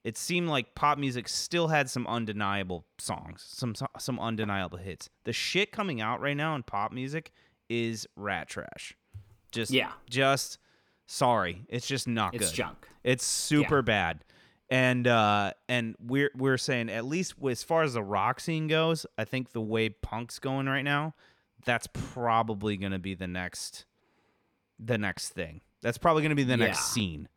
it seemed like pop music still had some undeniable songs, some some undeniable hits. The shit coming out right now in pop music is rat trash. Just yeah, just sorry, it's just not it's good. It's junk. It's super yeah. bad. And uh and we're we're saying at least as far as the rock scene goes, I think the way punk's going right now, that's probably going to be the next, the next thing. That's probably going to be the next yeah. scene,